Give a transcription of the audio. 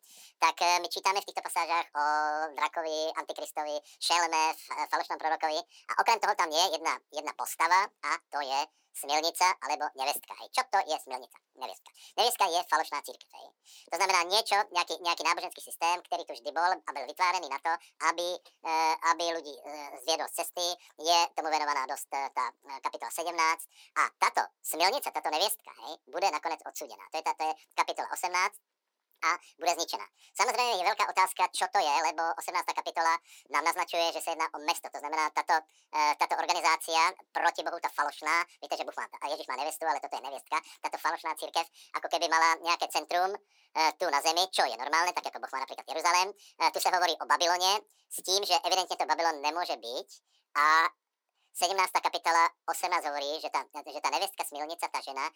tak my čítáme v těchto pasážích o drakovi, antikristovi, šelme, falošnom prorokovi a okrem toho tam je jedna, jedna postava a to je smělnica alebo nevěstka. Co to je smělnica? Nevěstka. Nevěstka je falošná církev, Hej. To znamená něco, nějaký, nějaký, náboženský systém, který tu vždy byl a byl vytvářený na to, aby, aby lidi zvědol z cesty. Je tomu věnovaná dost ta kapitola 17. A tato smilnice, tato nevěstka, hej, bude nakonec odsuděná. To je, ta, to je kapitola 18 a bude zničena. Samozřejmě je velká otázka, co to je, lebo 18. kapitola nám naznačuje, že se jedná o město, To znamená, tato, tato organizácia proti Bohu, ta falošná, víte, že Bůh má, Ježíš má nevěstu, ale toto je nevěstka, tato falošná církev, jako keby mala nějaké centrum tu na zemi, čo je normálne, tak jako Boh má například Jeruzalém. Tu se hovorí o Babiloně s tím, že evidentně to Babylon nemůže být a 17. kapitola 18. hovorí, že ta, že ta nevěstka Smilnica, ta žena,